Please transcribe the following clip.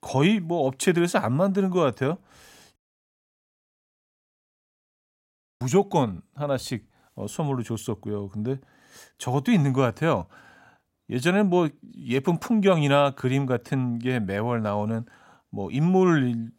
거의 뭐 업체들에서 안 만드는 것 같아요. 무조건 하나씩 선물로 어, 줬었고요. 근데 저것도 있는 것 같아요. 예전에 뭐 예쁜 풍경이나 그림 같은 게 매월 나오는 뭐